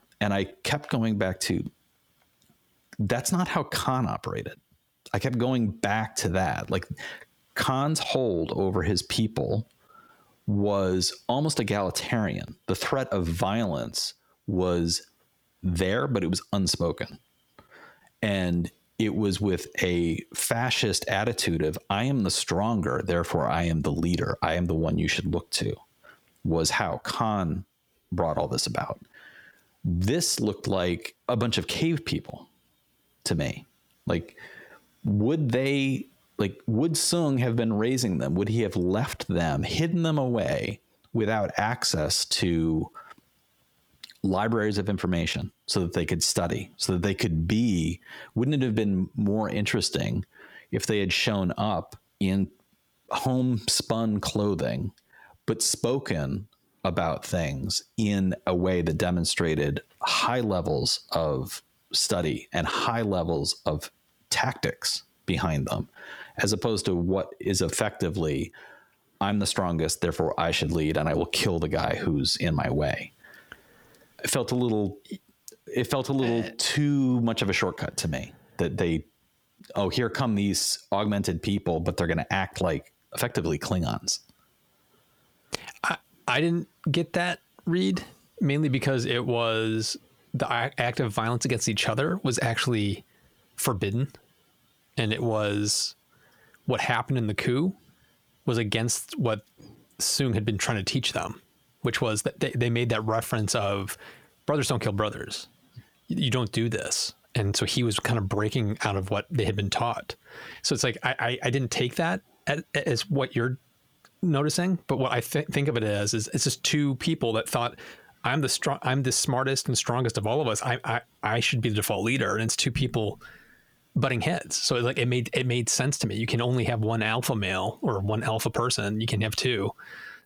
and I kept going back to that's not how Khan operated. I kept going back to that like Khan's hold over his people was almost egalitarian. the threat of violence was there, but it was unspoken and it was with a fascist attitude of, I am the stronger, therefore I am the leader. I am the one you should look to, was how Khan brought all this about. This looked like a bunch of cave people to me. Like, would they, like, would Sung have been raising them? Would he have left them, hidden them away without access to libraries of information so that they could study, so that they could be? wouldn't it have been more interesting if they had shown up in homespun clothing but spoken about things in a way that demonstrated high levels of study and high levels of tactics behind them as opposed to what is effectively i'm the strongest therefore i should lead and i will kill the guy who's in my way. i felt a little. It felt a little uh, too much of a shortcut to me that they, oh, here come these augmented people, but they're going to act like effectively Klingons. I, I didn't get that read mainly because it was the act of violence against each other was actually forbidden. And it was what happened in the coup was against what Sung had been trying to teach them, which was that they, they made that reference of brothers don't kill brothers. You don't do this, and so he was kind of breaking out of what they had been taught. So it's like I, I, I didn't take that at, at, as what you're noticing, but what I th- think of it as is, it's just two people that thought I'm the strong, I'm the smartest and strongest of all of us. I, I, I should be the default leader, and it's two people butting heads. So it, like it made it made sense to me. You can only have one alpha male or one alpha person. You can have two,